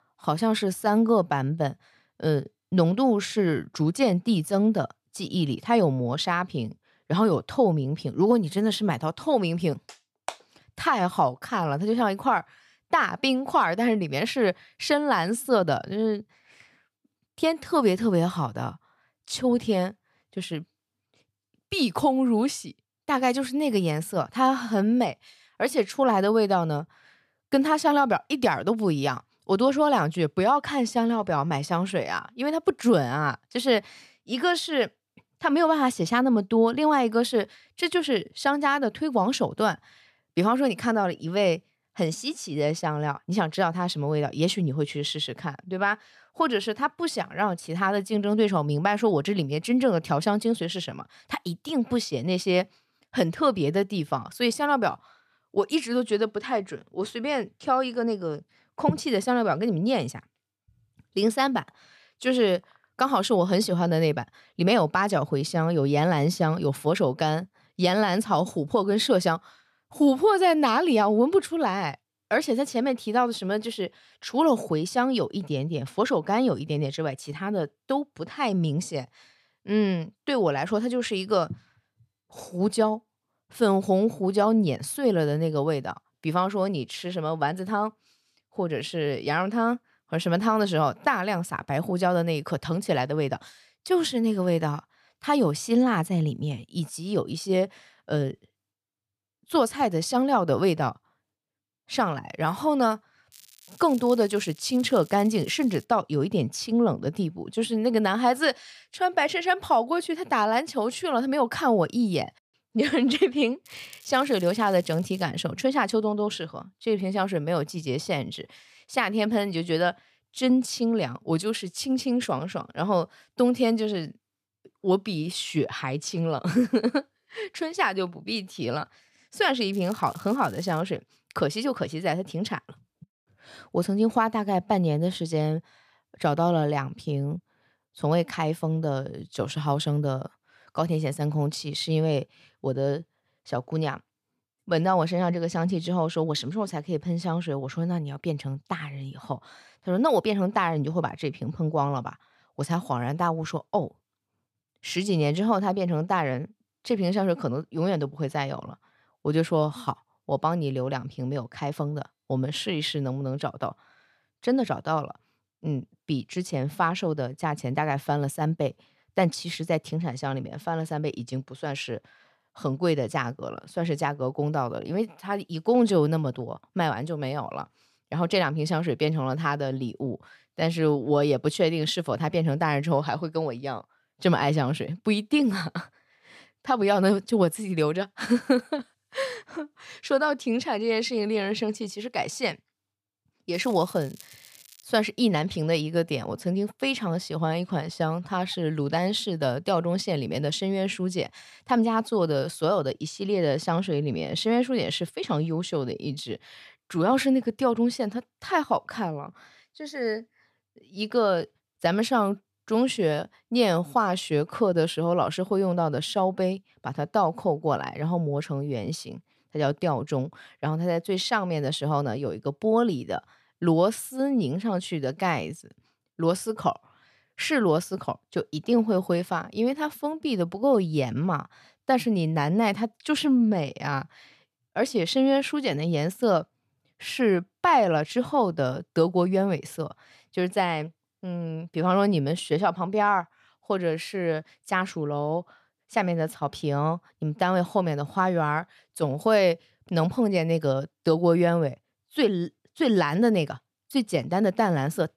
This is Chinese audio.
好像是三个版本。呃，浓度是逐渐递增的。记忆里它有磨砂瓶，然后有透明瓶。如果你真的是买到透明瓶，太好看了，它就像一块大冰块，但是里面是深蓝色的，就是天特别特别好的秋天，就是碧空如洗，大概就是那个颜色，它很美，而且出来的味道呢，跟它香料表一点都不一样。我多说两句，不要看香料表买香水啊，因为它不准啊，就是一个是它没有办法写下那么多，另外一个是这就是商家的推广手段。比方说，你看到了一位很稀奇的香料，你想知道它什么味道，也许你会去试试看，对吧？或者是他不想让其他的竞争对手明白，说我这里面真正的调香精髓是什么，他一定不写那些很特别的地方。所以香料表我一直都觉得不太准。我随便挑一个那个空气的香料表跟你们念一下，零三版，就是刚好是我很喜欢的那版，里面有八角茴香、有岩兰香、有佛手柑、岩兰草、琥珀跟麝香。琥珀在哪里啊？我闻不出来。而且他前面提到的什么，就是除了茴香有一点点，佛手柑有一点点之外，其他的都不太明显。嗯，对我来说，它就是一个胡椒，粉红胡椒碾,碾碎了的那个味道。比方说，你吃什么丸子汤，或者是羊肉汤，或者什么汤的时候，大量撒白胡椒的那一刻腾起来的味道，就是那个味道。它有辛辣在里面，以及有一些呃。做菜的香料的味道上来，然后呢，更多的就是清澈干净，甚至到有一点清冷的地步。就是那个男孩子穿白衬衫跑过去，他打篮球去了，他没有看我一眼。你 看这瓶香水留下的整体感受，春夏秋冬都适合。这瓶香水没有季节限制，夏天喷你就觉得真清凉，我就是清清爽爽；然后冬天就是我比雪还清冷，春夏就不必提了。算是一瓶好很好的香水，可惜就可惜在它停产了。我曾经花大概半年的时间，找到了两瓶从未开封的九十毫升的高田贤三空气，是因为我的小姑娘闻到我身上这个香气之后说，说我什么时候才可以喷香水？我说那你要变成大人以后。她说那我变成大人，你就会把这瓶喷光了吧？我才恍然大悟说，说哦，十几年之后她变成大人，这瓶香水可能永远都不会再有了。我就说好，我帮你留两瓶没有开封的，我们试一试能不能找到。真的找到了，嗯，比之前发售的价钱大概翻了三倍。但其实，在停产箱里面翻了三倍已经不算是很贵的价格了，算是价格公道的，因为它一共就那么多，卖完就没有了。然后这两瓶香水变成了他的礼物，但是我也不确定是否他变成大人之后还会跟我一样这么爱香水，不一定啊。他不要那就我自己留着。说到停产这件事情，令人生气。其实改线也是我很算是意难平的一个点。我曾经非常喜欢一款香，它是鲁丹氏的吊钟线里面的深渊书简。他们家做的所有的一系列的香水里面，深渊书简是非常优秀的一支。主要是那个吊钟线，它太好看了，就是一个咱们上。中学念化学课的时候，老师会用到的烧杯，把它倒扣过来，然后磨成圆形，它叫吊钟。然后它在最上面的时候呢，有一个玻璃的螺丝拧上去的盖子，螺丝口是螺丝口，就一定会挥发，因为它封闭的不够严嘛。但是你难耐它就是美啊，而且深渊书简的颜色是败了之后的德国鸢尾色，就是在。嗯，比方说你们学校旁边，或者是家属楼下面的草坪，你们单位后面的花园，总会能碰见那个德国鸢尾，最最蓝的那个，最简单的淡蓝色